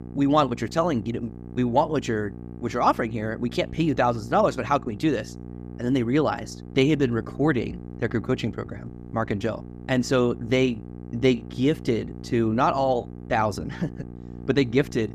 "We want what you're telling. You. we want what you're what you're offering here. We can't pay you thousands of dollars, but how can we do this?" And then they realized they had been recording their group coaching program, Mark and Joe, and so they they gifted to not all thousand, but they gifted